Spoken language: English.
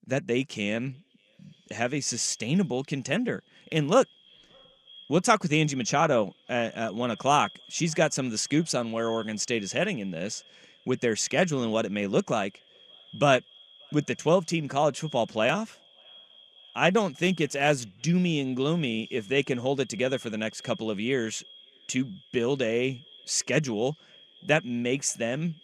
that they can have a sustainable contender. And look, we'll talk with Angie Machado at, at one o'clock. She's got some of the scoops on where Oregon State is heading in this with their schedule and what it may look like. But with the twelve-team college football playoff. I don't think it's as doomy and gloomy if they can hold it together for the next couple of years to build a schedule that makes them